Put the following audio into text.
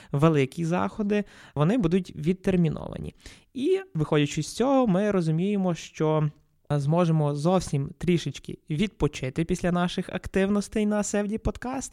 великі заходи, вони будуть відтерміновані. І виходячи з цього, ми розуміємо, що Зможемо зовсім трішечки відпочити після наших активностей на севді подкаст,